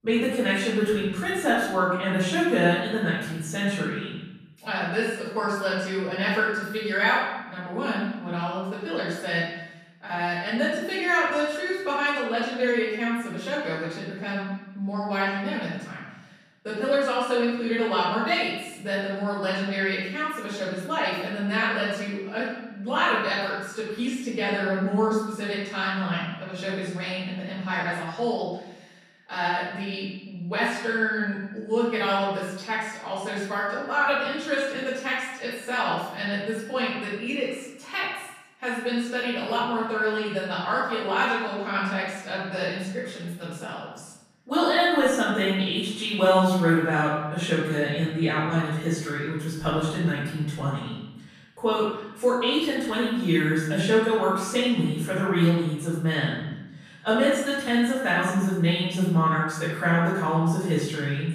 made the connection between Princep's work and Ashoka in the 19th century. Uh, this, of course, led to an effort to figure out number one, what all of the pillars said, uh, and then to figure out the truth behind the legendary accounts of Ashoka, which had become more widely known at the time. The pillars also included a lot more dates than the more legendary accounts of Ashoka's life, and then that led to a lot of efforts to piece together a more specific timeline of Ashoka's reign and the empire as a whole. Uh, the Western look at all of this text also sparked a lot of interest in the text itself. And at this point, the edict's text has been studied a lot more thoroughly than the archaeological context of the inscriptions themselves. We'll end with something H.G. Wells wrote about Ashoka in the Outline of history, which was published in 1920. quote, "For eight and twenty years, Ashoka worked sanely for the real needs of men. Amidst the tens of thousands of names of monarchs that crowd the columns of history,